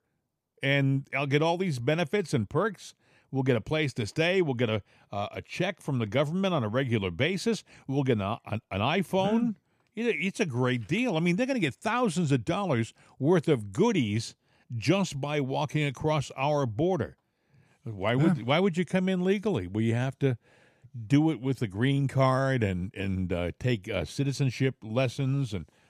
And I'll get all these benefits and perks. We'll get a place to stay. We'll get a, uh, a check from the government on a regular basis. We'll get a, a, an iPhone. Yeah it's a great deal i mean they're going to get thousands of dollars worth of goodies just by walking across our border why would, why would you come in legally well you have to do it with a green card and, and uh, take uh, citizenship lessons and